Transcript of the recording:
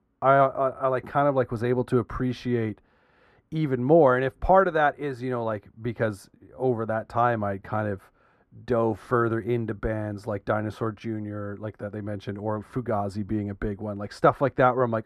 I, I I like kind of like was able to appreciate even more. And if part of that is you know like because over that time I kind of dove further into bands like Dinosaur Jr. like that they mentioned or Fugazi being a big one like stuff like that where I'm